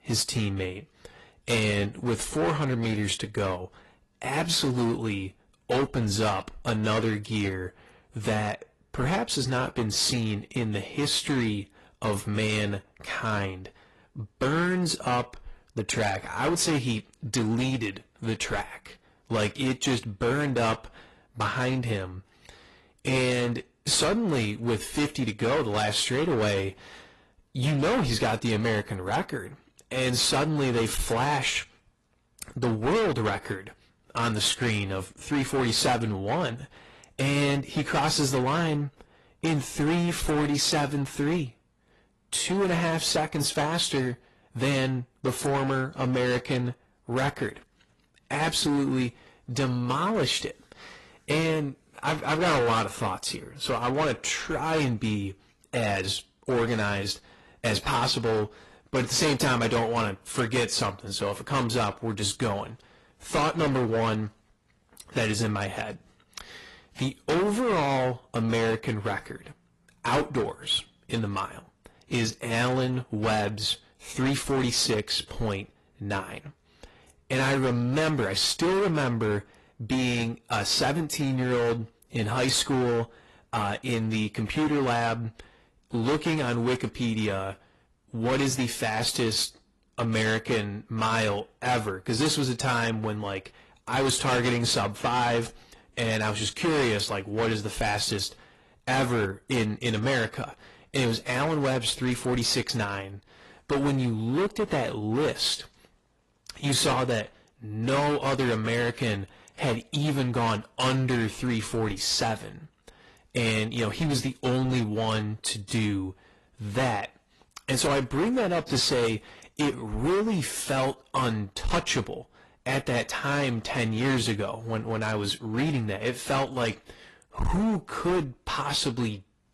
his teammate, and with 400 meters to go, absolutely opens up another gear that perhaps has not been seen in the history of mankind. Burns up the track. I would say he deleted the track, like it just burned up behind him. And suddenly, with 50 to go, the last straightaway you know he's got the american record and suddenly they flash the world record on the screen of one, and he crosses the line in 3473 two and a half seconds faster than the former american record absolutely demolished it and i've, I've got a lot of thoughts here so i want to try and be as organized as possible, but at the same time, I don't want to forget something. So if it comes up, we're just going. Thought number one that is in my head the overall American record outdoors in the mile is Alan Webb's 346.9. And I remember, I still remember being a 17 year old in high school uh, in the computer lab looking on wikipedia what is the fastest american mile ever because this was a time when like i was targeting sub five and i was just curious like what is the fastest ever in in america and it was alan webb's 3469 but when you looked at that list you saw that no other american had even gone under 347 and you know, he was the only one to do that, and so I bring that up to say it really felt untouchable at that time 10 years ago when, when I was reading that. It felt like who could possibly